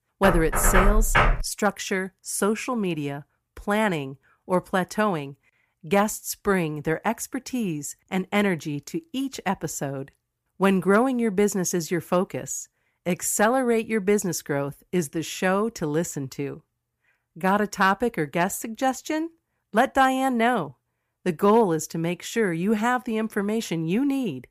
whether it's sales, structure, social media, planning, or plateauing, guests bring their expertise and energy to each episode. When growing your business is your focus, accelerate your business growth is the show to listen to. Got a topic or guest suggestion? Let Diane know. The goal is to make sure you have the information you need